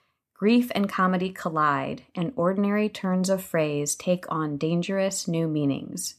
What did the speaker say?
grief and comedy collide and ordinary turns of phrase take on dangerous new meanings.